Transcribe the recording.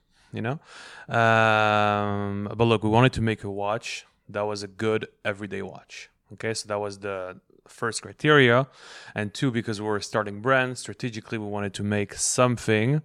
you know um, but look we wanted to make a watch that was a good everyday watch okay so that was the first criteria and two because we we're starting brand strategically we wanted to make something